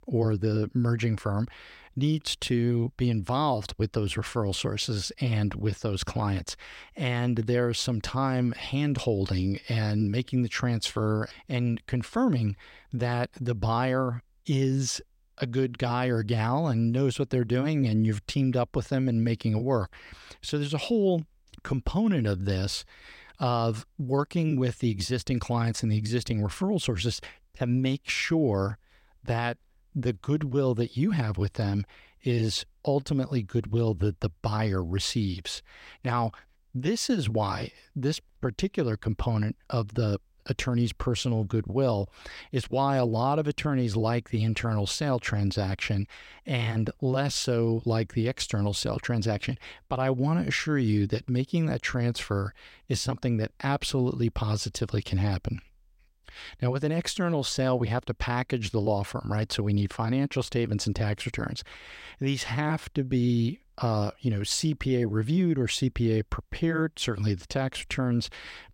or the merging firm needs to be involved with those referral sources and with those clients and there's some time handholding and making the transfer and confirming that the buyer is a good guy or gal and knows what they're doing and you've teamed up with them and making it work so there's a whole component of this of working with the existing clients and the existing referral sources to make sure that the goodwill that you have with them is ultimately goodwill that the buyer receives. Now, this is why this particular component of the attorney's personal goodwill is why a lot of attorneys like the internal sale transaction and less so like the external sale transaction. But I want to assure you that making that transfer is something that absolutely positively can happen now with an external sale we have to package the law firm right so we need financial statements and tax returns these have to be uh, you know cpa reviewed or cpa prepared certainly the tax returns